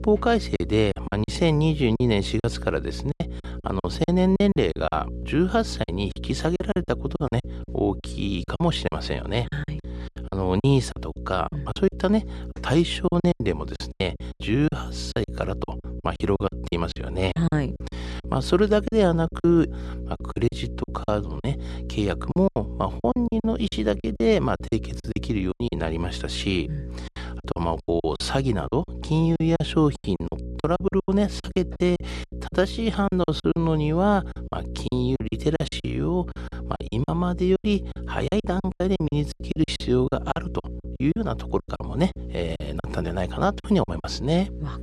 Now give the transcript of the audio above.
法改正で、ま、2022年4月からですね成年年齢が18歳に引き下げられたことがね大きいかもしれませんよね。NISA、はい、とか、ま、そういったね対象年齢もですね18歳からと。まあ、広がっていますよね、はいまあ、それだけではなく、まあ、クレジットカードの、ね、契約もまあ本人の意思だけでまあ締結できるようになりましたし、うん、あとはまあこう詐欺など金融や商品のトラブルを、ね、避けて正しい判断をするのには、まあ、金融リテラシーをまあ今までより早い段階で身につける必要があると。いうようなところからもね、えー、なったんじゃないかなというふうに思いますね。分